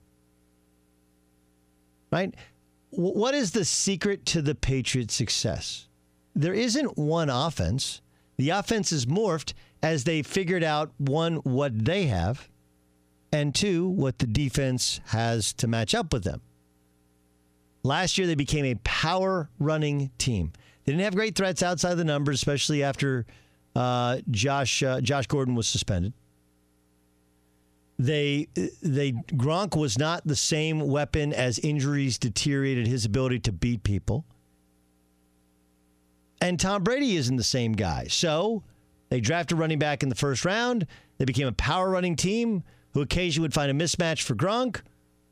Right? What is the secret to the Patriots' success? There isn't one offense. The offense is morphed as they figured out one, what they have, and two, what the defense has to match up with them. Last year, they became a power running team. They didn't have great threats outside of the numbers, especially after uh, Josh uh, Josh Gordon was suspended. They they Gronk was not the same weapon as injuries deteriorated his ability to beat people, and Tom Brady isn't the same guy. So, they drafted running back in the first round. They became a power running team who occasionally would find a mismatch for Gronk